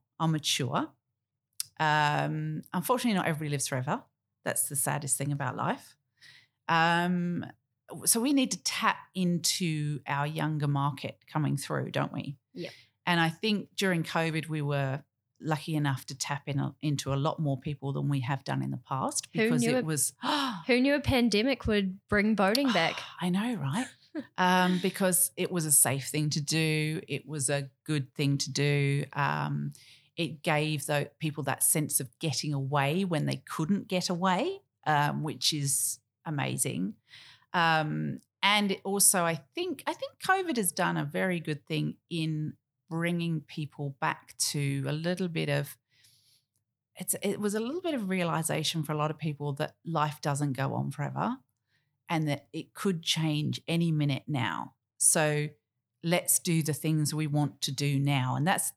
are mature um unfortunately not everybody lives forever that's the saddest thing about life um so we need to tap into our younger market coming through don't we yeah and i think during covid we were lucky enough to tap in, into a lot more people than we have done in the past Who because it, it was oh, who knew a pandemic would bring boating back? Oh, I know, right? um, because it was a safe thing to do. It was a good thing to do. Um, it gave the people that sense of getting away when they couldn't get away, um, which is amazing. Um, and it also, I think I think COVID has done a very good thing in bringing people back to a little bit of. It's, it was a little bit of realization for a lot of people that life doesn't go on forever and that it could change any minute now so let's do the things we want to do now and that's